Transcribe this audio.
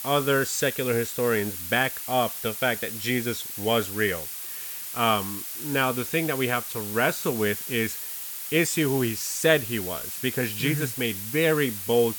other secular historians back up the fact that jesus was real um, now the thing that we have to wrestle with is is he who he said he was because jesus mm-hmm. made very bold